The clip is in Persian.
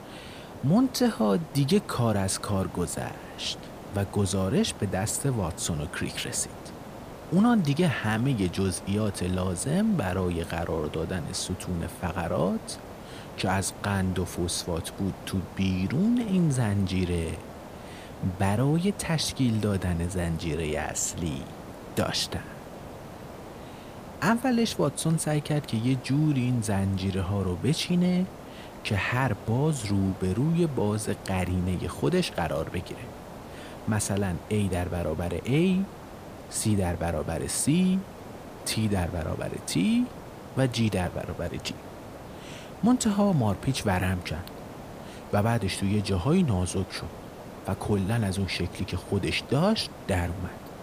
منتها دیگه کار از کار گذشت و گزارش به دست واتسون و کریک رسید اونا دیگه همه جزئیات لازم برای قرار دادن ستون فقرات که از قند و فسفات بود تو بیرون این زنجیره برای تشکیل دادن زنجیره اصلی داشتن اولش واتسون سعی کرد که یه جوری این زنجیره ها رو بچینه که هر باز رو به روی باز قرینه خودش قرار بگیره مثلا A در برابر A C در برابر C T در برابر T و G در برابر G منتها مارپیچ ورم کرد و بعدش توی جاهایی نازک شد و کلا از اون شکلی که خودش داشت در اومد